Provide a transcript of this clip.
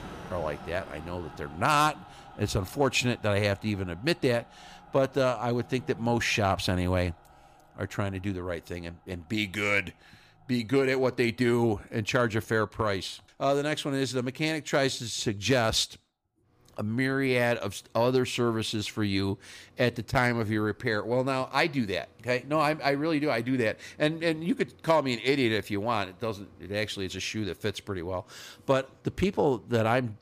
Are like that. I know that they're not. It's unfortunate that I have to even admit that. But uh, I would think that most shops, anyway, are trying to do the right thing and, and be good. Be good at what they do and charge a fair price. Uh, the next one is the mechanic tries to suggest a myriad of other services for you at the time of your repair well now i do that okay no i, I really do i do that and and you could call me an idiot if you want it doesn't it actually is a shoe that fits pretty well but the people that i'm